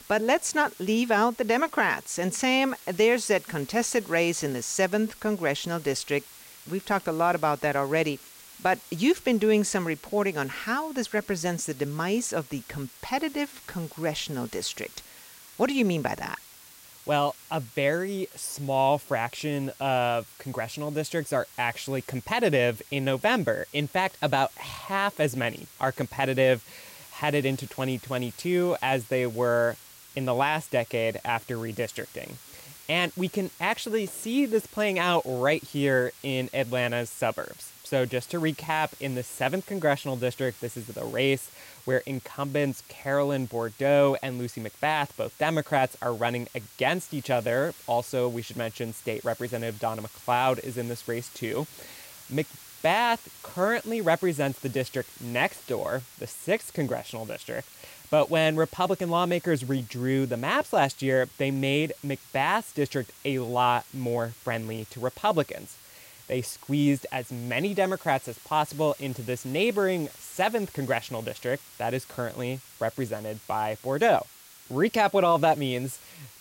but let's not leave out the Democrats. And Sam, there's that contested race in the 7th Congressional District. We've talked a lot about that already, but you've been doing some reporting on how this represents the demise of the competitive congressional district. What do you mean by that? Well, a very small fraction of congressional districts are actually competitive in November. In fact, about half as many are competitive headed into 2022 as they were. In the last decade after redistricting. And we can actually see this playing out right here in Atlanta's suburbs. So, just to recap, in the 7th Congressional District, this is the race where incumbents Carolyn Bordeaux and Lucy McBath, both Democrats, are running against each other. Also, we should mention State Representative Donna McLeod is in this race too. Mc- McBath currently represents the district next door, the 6th Congressional District. But when Republican lawmakers redrew the maps last year, they made McBath's district a lot more friendly to Republicans. They squeezed as many Democrats as possible into this neighboring 7th Congressional District that is currently represented by Bordeaux. Recap what all that means.